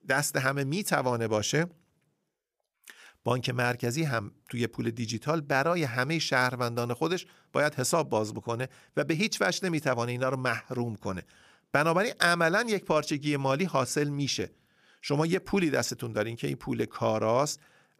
دست همه میتوانه باشه بانک مرکزی هم توی پول دیجیتال برای همه شهروندان خودش باید حساب باز بکنه و به هیچ وجه نمیتوانه اینا رو محروم کنه بنابراین عملا یک پارچگی مالی حاصل میشه شما یه پولی دستتون دارین که این پول کاراست